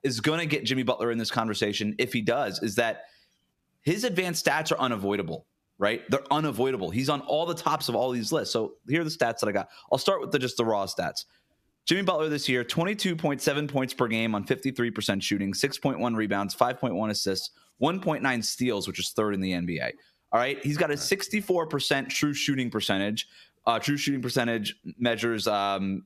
is going to get jimmy butler in this conversation if he does is that his advanced stats are unavoidable, right? They're unavoidable. He's on all the tops of all these lists. So, here are the stats that I got. I'll start with the, just the raw stats. Jimmy Butler this year, 22.7 points per game on 53% shooting, 6.1 rebounds, 5.1 assists, 1.9 steals, which is third in the NBA. All right. He's got a 64% true shooting percentage. Uh, true shooting percentage measures um,